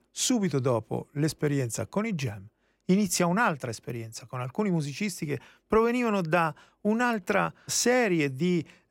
subito dopo l'esperienza con i Jam inizia un'altra esperienza con alcuni musicisti che provenivano da un'altra serie di,